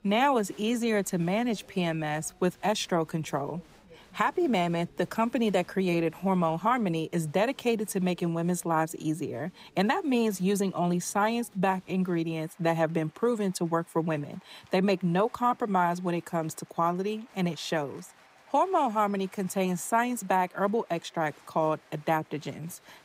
Now it's easier to manage PMS with estro control. Happy Mammoth, the company that created Hormone Harmony, is dedicated to making women's lives easier. And that means using only science backed ingredients that have been proven to work for women. They make no compromise when it comes to quality, and it shows hormone harmony contains science-backed herbal extracts called adaptogens